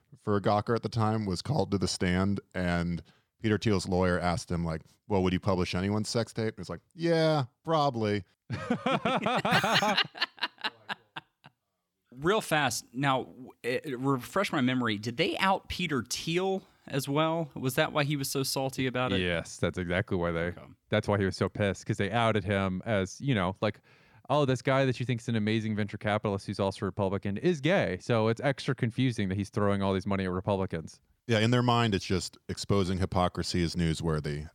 for Gawker at the time, was called to the stand, and Peter Thiel's lawyer asked him, "Like, well, would you publish anyone's sex tape?" And he's like, "Yeah, probably." Real fast now, refresh my memory. Did they out Peter Thiel? as well was that why he was so salty about it yes that's exactly why they that's why he was so pissed because they outed him as you know like oh this guy that you think is an amazing venture capitalist who's also republican is gay so it's extra confusing that he's throwing all these money at republicans yeah in their mind it's just exposing hypocrisy is newsworthy